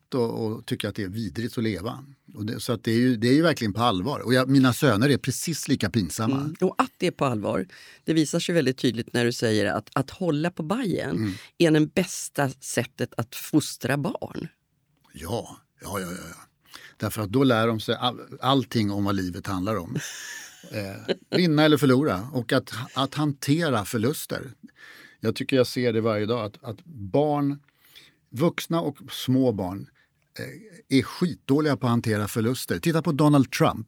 och, och tycka att det är vidrigt att leva. Och det, så att det, är ju, det är ju verkligen på allvar. Och jag, mina söner är precis lika pinsamma. Mm. Och att det är på allvar, det visar sig väldigt tydligt när du säger att att hålla på Bajen mm. är det bästa sättet att fostra barn. Ja, ja, ja. ja, ja. Därför att då lär de sig allting om vad livet handlar om. Eh, vinna eller förlora och att, att hantera förluster. Jag tycker jag ser det varje dag att, att barn, vuxna och små barn eh, är skitdåliga på att hantera förluster. Titta på Donald Trump.